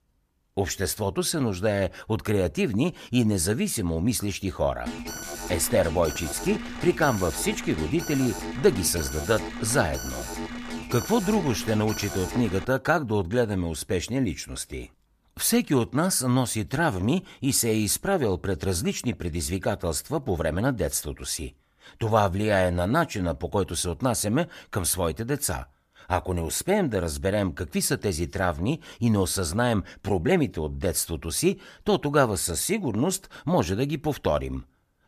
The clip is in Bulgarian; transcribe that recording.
Обществото се нуждае от креативни и независимо мислищи хора. Естер Войчицки прикамва всички родители да ги създадат заедно. Какво друго ще научите от книгата «Как да отгледаме успешни личности»? Всеки от нас носи травми и се е изправил пред различни предизвикателства по време на детството си. Това влияе на начина по който се отнасяме към своите деца – ако не успеем да разберем какви са тези травни и не осъзнаем проблемите от детството си, то тогава със сигурност може да ги повторим.